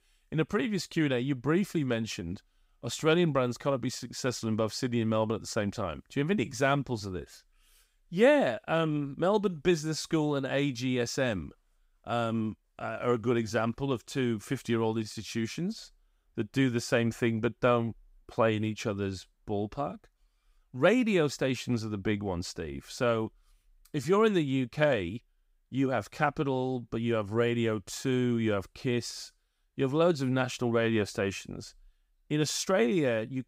In a previous Q and A, you briefly mentioned Australian brands cannot be successful in both Sydney and Melbourne at the same time. Do you have any examples of this? Yeah. Um, Melbourne Business School and AGSM, um, are a good example of two year fifty-year-old institutions that do the same thing but don't play in each other's ballpark. Radio stations are the big one, Steve. So, if you're in the UK, you have Capital, but you have Radio Two, you have Kiss, you have loads of national radio stations. In Australia, you